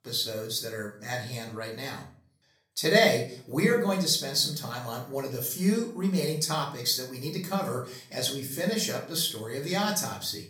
that are at hand right now. Today, we are going to spend some time on one of the few remaining topics that we need to cover as we finish up the story of the autopsy.